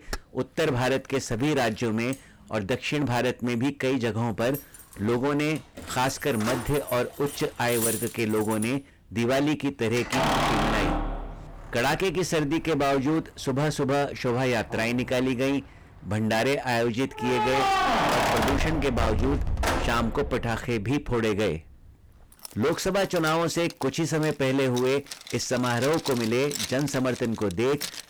उत्तर भारत के सभी राज्यों में और दक्षिण भारत में भी कई जगहों पर लोगों ने ख़ासकर मध्य और उच्च आय वर्ग के लोगों ने दिवाली की तरह की खुशी मनाई कड़ाके की सर्दी के बावजूद सुबह सुबह शोभा यात्राएं निकाली गईं भंडारे आयोजित किए गए और प्रदूषण के बावजूद शाम को पटाखे भी फोड़े गए लोकसभा चुनावों से कुछ ही समय पहले हुए इस समारोह को मिले जन समर्थन को देख